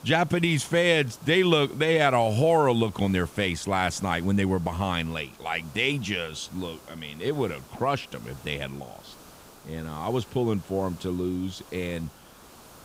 Japanese fans, they look—they had a horror look on their face last night when they were behind late. Like they just look—I mean, it would have crushed them if they had lost. And uh, I was pulling for them to lose, and uh,